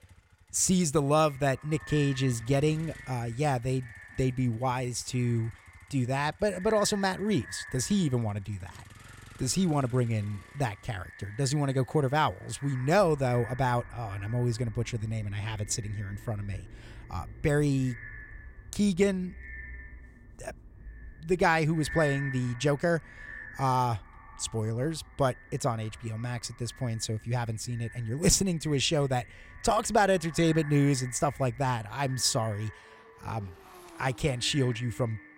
sees the love that nick cage is getting uh, yeah they they'd be wise to do that but but also matt reeves does he even want to do that does he want to bring in that character does he want to go court of owls? we know though about oh and i'm always going to butcher the name and i have it sitting here in front of me uh barry keegan the guy who was playing the joker uh spoilers but it's on hbo max at this point so if you haven't seen it and you're listening to a show that talks about entertainment news and stuff like that i'm sorry um I can't shield you from